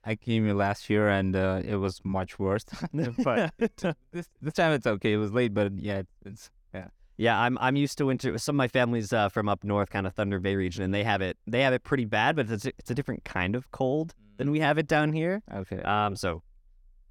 I came here last year and uh, it was much worse but this this time it's okay it was late but yeah, it's, yeah yeah I'm I'm used to winter some of my family's uh, from up north kind of Thunder Bay region and they have it they have it pretty bad but it's, it's a different kind of cold than we have it down here okay um so